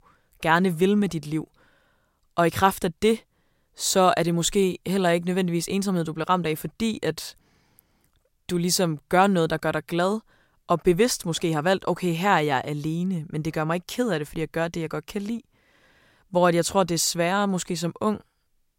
gerne vil med dit liv. Og i kraft af det, så er det måske heller ikke nødvendigvis ensomhed, du bliver ramt af, fordi at du ligesom gør noget, der gør dig glad, og bevidst måske har valgt, okay, her er jeg alene, men det gør mig ikke ked af det, fordi jeg gør det, jeg godt kan lide. Hvor jeg tror, det er sværere måske som ung,